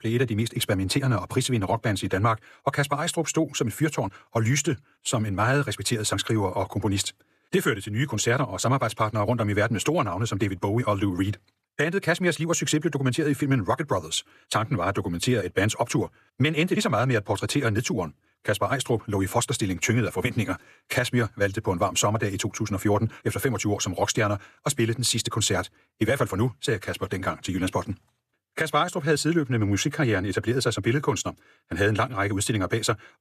et af de mest eksperimenterende og prisvindende rockbands i Danmark, og Kasper Ejstrup stod som et fyrtårn og lyste som en meget respekteret sangskriver og komponist. Det førte til nye koncerter og samarbejdspartnere rundt om i verden med store navne som David Bowie og Lou Reed. Bandet Kashmir's liv og succes blev dokumenteret i filmen Rocket Brothers. Tanken var at dokumentere et bands optur, men endte lige så meget med at portrættere nedturen. Kasper Ejstrup lå i fosterstilling tynget af forventninger. Kashmir valgte på en varm sommerdag i 2014 efter 25 år som rockstjerner at spille den sidste koncert i hvert fald for nu, sagde Kasper dengang til Jyllandsbotten. Kasper Ejstrup havde sideløbende med musikkarrieren etableret sig som billedkunstner. Han havde en lang række udstillinger bag sig,